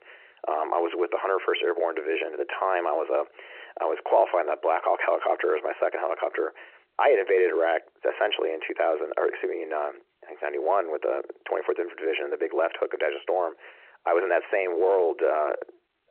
Um, I was with the 101st Airborne Division at the time. I was a, uh, I was qualifying that Black Hawk helicopter as my second helicopter. I had invaded Iraq essentially in 2000, or excuse me, in uh, 1991 with the 24th Infantry Division, in the big left hook of Desert Storm. I was in that same world,